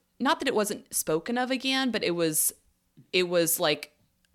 not that it wasn't spoken of again, but it was it was like